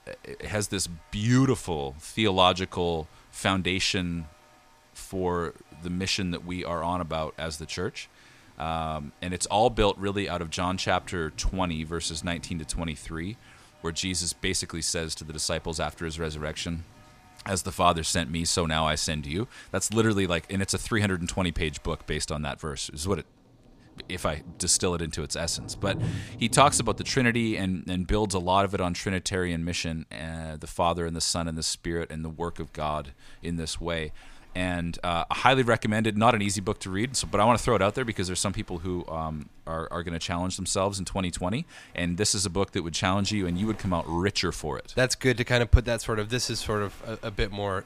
has this beautiful theological foundation, for the mission that we are on about as the church, um, and it's all built really out of John chapter twenty verses nineteen to twenty-three, where Jesus basically says to the disciples after his resurrection, "As the Father sent me, so now I send you." That's literally like, and it's a three hundred and twenty-page book based on that verse is what it. If I distill it into its essence, but he talks about the Trinity and and builds a lot of it on trinitarian mission, uh, the Father and the Son and the Spirit and the work of God in this way. And uh, a highly recommended. Not an easy book to read, so, but I want to throw it out there because there's some people who um, are are going to challenge themselves in 2020, and this is a book that would challenge you, and you would come out richer for it. That's good to kind of put that sort of. This is sort of a, a bit more